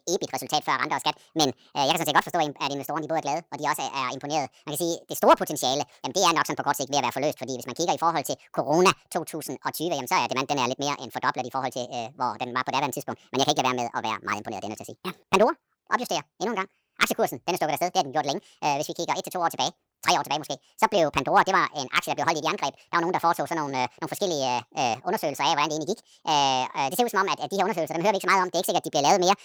ebit resultat før renter og skat. Men jeg kan sådan set godt forstå, at investorerne de både er glade, og de også er imponeret. Man kan sige, at det store potentiale, jamen det er nok sådan på kort sigt ved at være forløst, fordi hvis man kigger i forhold til corona 2020, jamen så er demand, den er lidt mere end fordoblet i forhold til, hvor den var på daværende tidspunkt. Men jeg kan ikke lade være med at være meget imponeret, det er jeg nødt til at sige. Ja. Pandora opjusterer endnu en gang. Aktiekursen, den er stukket afsted. Det har den gjort længe. Hvis vi kigger et til to år tilbage, tre år tilbage måske, så blev Pandora, det var en aktie, der blev holdt i de angreb. Der var nogen, der foretog sådan nogle, nogle forskellige undersøgelser af, hvordan det egentlig gik. Det ser ud som om, at de her undersøgelser, dem hører vi ikke så meget om. Det er ikke sikkert, at de bliver lavet mere,